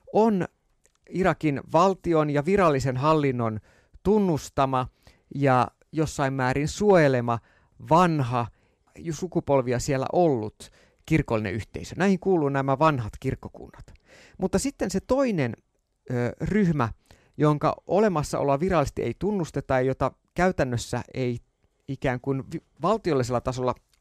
on Irakin valtion ja virallisen hallinnon tunnustama ja jossain määrin suojelema, vanha, sukupolvia siellä ollut kirkollinen yhteisö. Näihin kuuluu nämä vanhat kirkkokunnat. Mutta sitten se toinen ö, ryhmä, jonka olemassaoloa virallisesti ei tunnusteta ja jota käytännössä ei ikään kuin valtiollisella tasolla